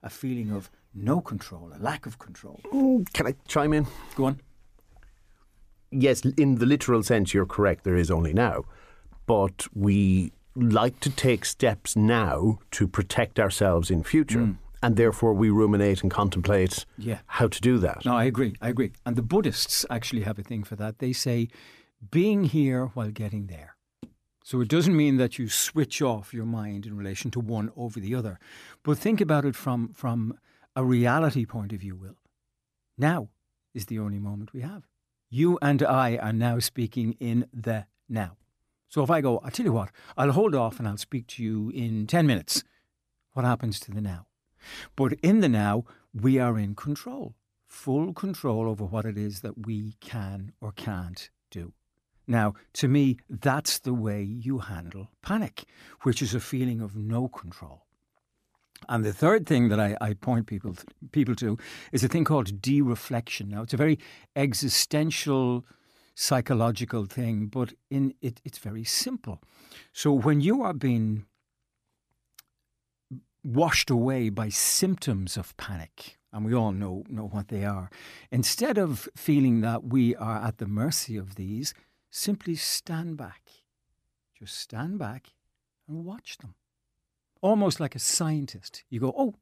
a feeling of no control, a lack of control. Ooh, can I chime in? Go on. Yes, in the literal sense, you're correct. There is only now, but we like to take steps now to protect ourselves in future, mm. and therefore we ruminate and contemplate yeah. how to do that. No, I agree. I agree. And the Buddhists actually have a thing for that. They say, "Being here while getting there." So it doesn't mean that you switch off your mind in relation to one over the other, but think about it from from a reality point of view. Will now is the only moment we have. You and I are now speaking in the now. So if I go, I'll tell you what, I'll hold off and I'll speak to you in 10 minutes. What happens to the now? But in the now, we are in control, full control over what it is that we can or can't do. Now, to me, that's the way you handle panic, which is a feeling of no control. And the third thing that I, I point people to, people to is a thing called dereflection. Now it's a very existential psychological thing, but in it, it's very simple. So when you are being washed away by symptoms of panic, and we all know, know what they are, instead of feeling that we are at the mercy of these, simply stand back. Just stand back and watch them almost like a scientist you go oh